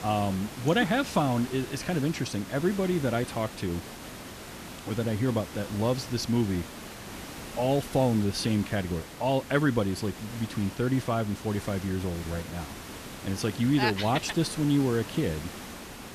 um, what i have found is it's kind of interesting everybody that i talk to or That I hear about that loves this movie all fall into the same category. All everybody's like between 35 and 45 years old right now, and it's like you either watched this when you were a kid